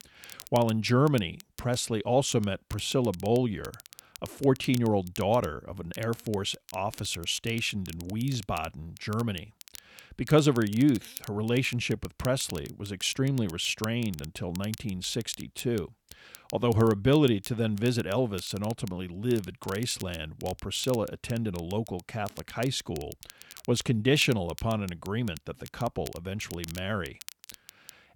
while in Germany, Presley also met Priscilla Bollier, a 14 year old daughter of an Air Force officer stationed in Wiesbaden, Germany. Because of her youth, her relationship with Presley was extremely restrained until 1962, although her ability to then visit Elvis and ultimately live at Graceland while Priscilla attended a local Catholic high school was conditional upon an agreement that the couple eventually marry.